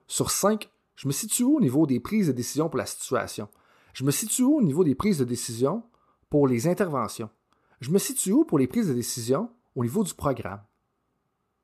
sur cinq, je me situe où au niveau des prises de décision pour la situation? Je me situe où au niveau des prises de décision pour les interventions? Je me situe où pour les prises de décision au niveau du programme?